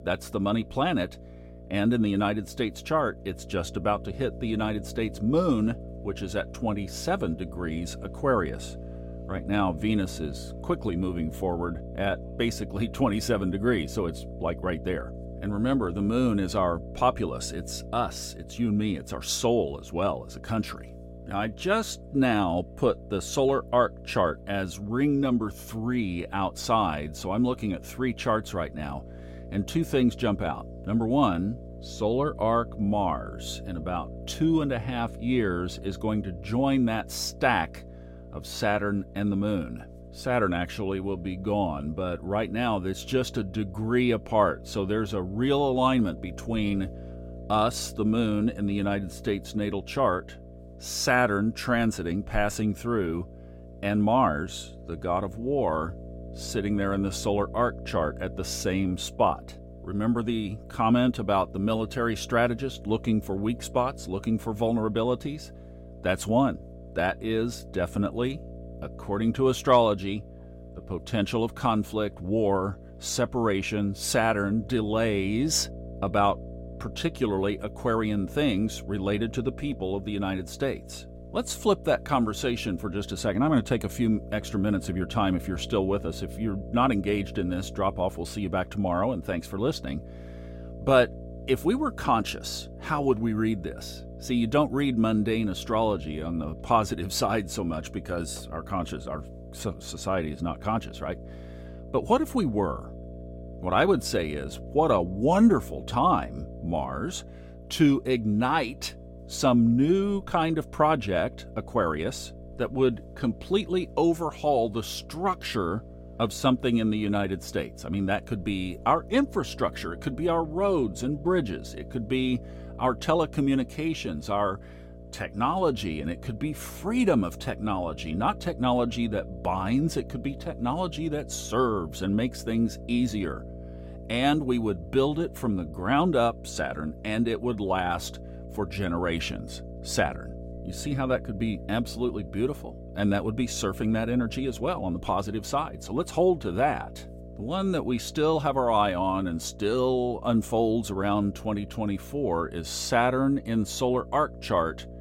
That's the money planet. And in the United States chart, it's just about to hit the United States moon, which is at 27 degrees Aquarius. Right now, Venus is quickly moving forward at basically 27 degrees, so it's like right there. And remember, the moon is our populace, it's us, it's you and me, it's our soul as well as a country. Now, i just now put the solar arc chart as ring number three outside so i'm looking at three charts right now and two things jump out number one solar arc mars in about two and a half years is going to join that stack of saturn and the moon saturn actually will be gone but right now it's just a degree apart so there's a real alignment between us the moon and the united states natal chart Saturn transiting, passing through, and Mars, the god of war, sitting there in the solar arc chart at the same spot. Remember the comment about the military strategist looking for weak spots, looking for vulnerabilities? That's one. That is definitely, according to astrology, the potential of conflict, war, separation, Saturn, delays about particularly aquarian things related to the people of the United States. Let's flip that conversation for just a second. I'm going to take a few extra minutes of your time if you're still with us. If you're not engaged in this, drop off, we'll see you back tomorrow and thanks for listening. But if we were conscious, how would we read this? See, you don't read mundane astrology on the positive side so much because our conscious our society is not conscious, right? But what if we were what I would say is, what a wonderful time, Mars, to ignite some new kind of project, Aquarius, that would completely overhaul the structure of something in the United States. I mean, that could be our infrastructure, it could be our roads and bridges, it could be our telecommunications, our technology, and it could be freedom of technology, not technology that binds, it could be technology that serves and makes things easier and we would build it from the ground up saturn and it would last for generations saturn you see how that could be absolutely beautiful and that would be surfing that energy as well on the positive side so let's hold to that the one that we still have our eye on and still unfolds around 2024 is saturn in solar arc chart